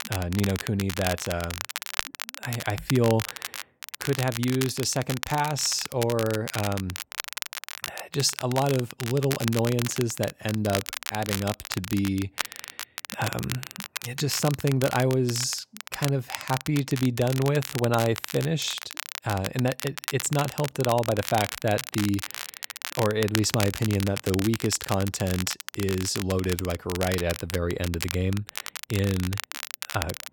uh, Nino Kuni that uh, I, I feel. Could have used a second pass or um, just a lot of little annoyances that end up adding up to be um, just something that I was kind of happy to be done with when I finished. Uh, and that it, it's not helped at all by the fact that the, or at least my opinion, that the weakest content is loaded like right at the very end of the game in. Uh,